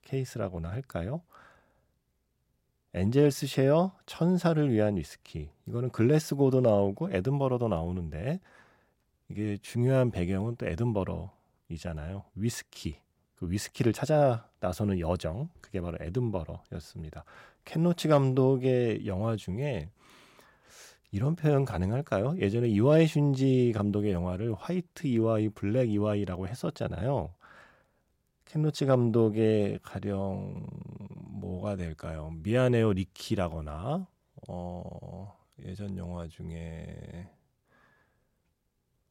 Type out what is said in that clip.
케이스라고나 할까요? 엔젤스셰어 천사를 위한 위스키 이거는 글래스고도 나오고 에든버러도 나오는데 이게 중요한 배경은 또 에든버러이잖아요 위스키 그 위스키를 찾아 나서는 여정 그게 바로 에든버러였습니다 캔노치 감독의 영화 중에 이런 표현 가능할까요 예전에 이와이 슌지 감독의 영화를 화이트 이와이 EY, 블랙 이와이라고 했었잖아요 캔노치 감독의 가령 뭐가 될까요 미안해요 리키라거나 어, 예전 영화 중에